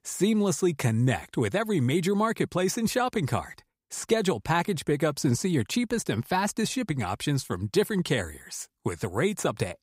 Seamlessly connect with every major marketplace and shopping cart. Schedule package pickups and see your cheapest and fastest shipping options from different carriers. With rates up to